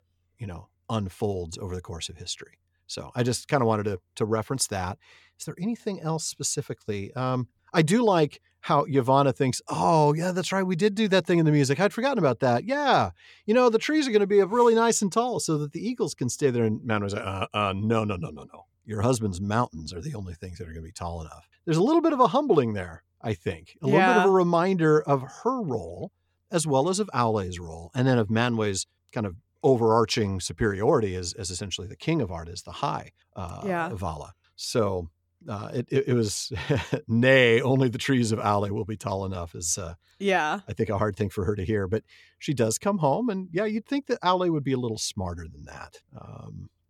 you know, unfolds over the course of history so i just kind of wanted to, to reference that is there anything else specifically um, i do like how yvanna thinks oh yeah that's right we did do that thing in the music i'd forgotten about that yeah you know the trees are going to be really nice and tall so that the eagles can stay there and manway's like, uh no uh, no no no no no your husband's mountains are the only things that are going to be tall enough there's a little bit of a humbling there i think a yeah. little bit of a reminder of her role as well as of aule's role and then of manway's kind of Overarching superiority as is, is essentially the king of art is the high, uh, yeah. of Vala. So uh, it, it, it was nay only the trees of Ale will be tall enough is uh, yeah I think a hard thing for her to hear but she does come home and yeah you'd think that Ale would be a little smarter than that um,